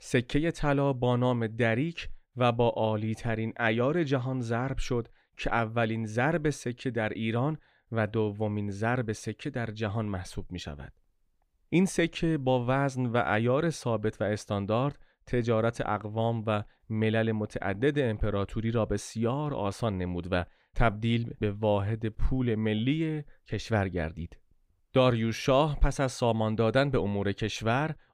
سکه طلا با نام دریک و با عالیترین ترین ایار جهان ضرب شد که اولین ضرب سکه در ایران و دومین ضرب سکه در جهان محسوب می شود. این سکه با وزن و ایار ثابت و استاندارد تجارت اقوام و ملل متعدد امپراتوری را بسیار آسان نمود و تبدیل به واحد پول ملی کشور گردید. داریوش شاه پس از سامان دادن به امور کشور